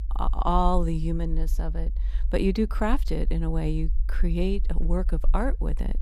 all the humanness of it. But you do craft it in a way. You create a work of art with it,